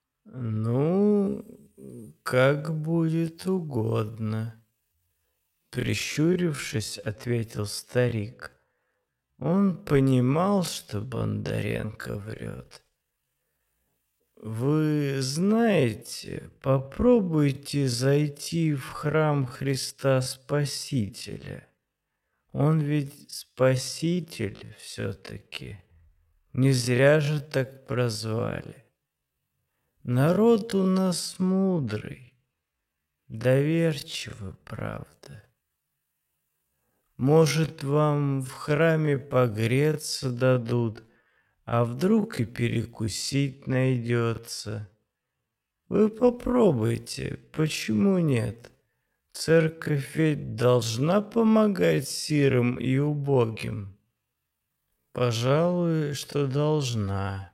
Ну, как будет угодно, прищурившись, ответил старик. Он понимал, что Бондаренко врет. Вы знаете, попробуйте зайти в храм Христа Спасителя. Он ведь Спаситель все-таки. Не зря же так прозвали. Народ у нас мудрый. Доверчивый, правда. Может, вам в храме погреться дадут, а вдруг и перекусить найдется. Вы попробуйте, почему нет? Церковь ведь должна помогать сирым и убогим. Пожалуй, что должна,